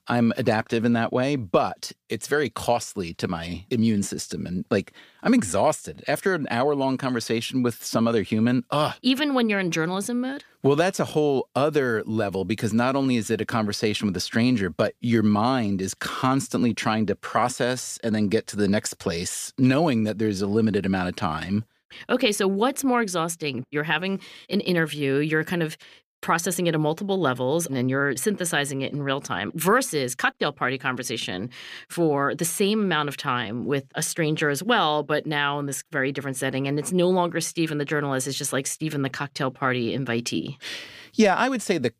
I'm adaptive in that way, but it's very costly to my immune system. And like, I'm exhausted. After an hour long conversation with some other human, ugh. Even when you're in journalism mode? Well, that's a whole other level because not only is it a conversation with a stranger, but your mind is constantly trying to process and then get to the next place, knowing that there's a limited amount of time. Okay, so what's more exhausting? You're having an interview, you're kind of Processing it at multiple levels and then you're synthesizing it in real time versus cocktail party conversation for the same amount of time with a stranger as well, but now in this very different setting. And it's no longer Steve and the journalist, it's just like Steve and the cocktail party invitee. Yeah, I would say the